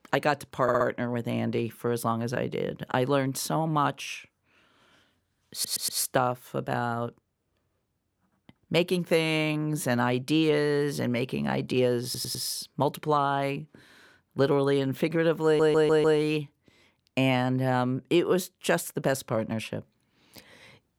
I got to partner with Andy for as long as I did. I learned so much stuff about making things and ideas and making ideas multiply literally and figuratively. And um, it was just the best partnership.